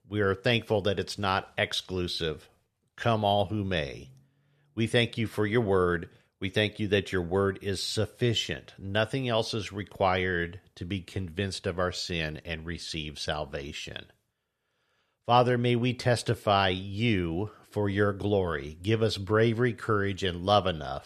We are thankful that it's not exclusive. Come all who may. We thank you for your word. We thank you that your word is sufficient. Nothing else is required to be convinced of our sin and receive salvation. Father, may we testify you for your glory. Give us bravery, courage, and love